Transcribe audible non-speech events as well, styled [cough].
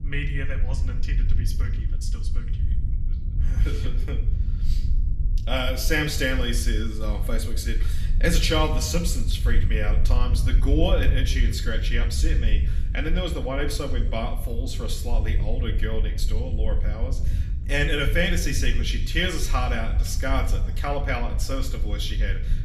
media that wasn't intended to be spooky but still spooked you. [laughs] [laughs] Uh Sam Stanley says on oh, Facebook said as a child the Simpsons freaked me out at times the gore and itchy and scratchy upset me and then there was the one episode when Bart falls for a slightly older girl next door Laura Powers and in a fantasy sequence she tears his heart out and discards it the color palette and sinister voice she had